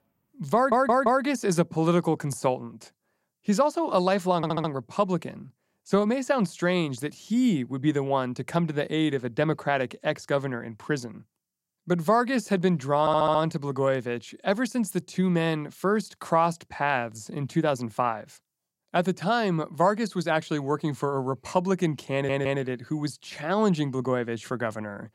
Vargas is a political consultant. He's also a lifelong Republican. So it may sound strange that he would be the one to come to the aid of a Democratic ex governor in prison. But Vargas had been drawn to Blagojevich ever since the two men first crossed paths in 2005. At the time, Vargas was actually working for a Republican candidate who was challenging Blagojevich for governor.